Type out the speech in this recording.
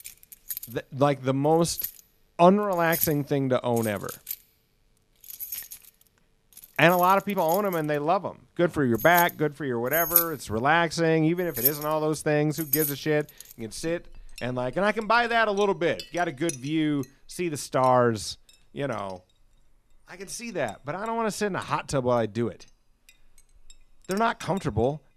th- like the most unrelaxing thing to own ever. And a lot of people own them and they love them. Good for your back, good for your whatever. It's relaxing, even if it isn't all those things. Who gives a shit? You can sit and like, and I can buy that a little bit. If you got a good view, see the stars, you know, I can see that, but I don't want to sit in a hot tub while I do it. They're not comfortable,